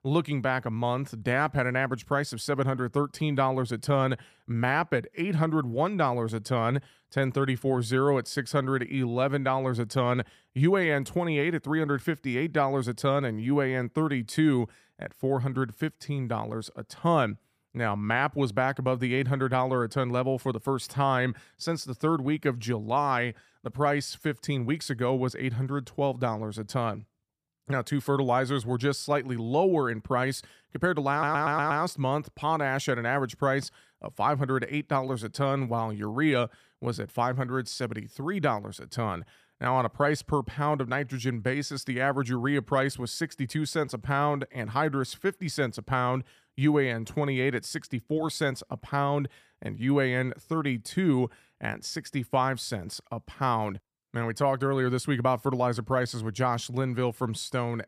looking back a month. DAP had an average price of $713 a ton. MAP at $801 a ton. 10340 at $611 a ton. UAN 28 at $358 a ton. And UAN 32 at $415 a ton. Now, MAP was back above the $800 a ton level for the first time since the third week of July. The price 15 weeks ago was $812 a ton. Now, two fertilizers were just slightly lower in price compared to last month. Potash at an average price of $508 a ton, while urea was at $573 a ton. Now, on a price per pound of nitrogen basis, the average urea price was 62 cents a pound, and hydrous 50 cents a pound. UAN 28 at 64 cents a pound, and UAN 32 at 65 cents a pound. Man, we talked earlier this week about fertilizer prices with Josh Linville from Stone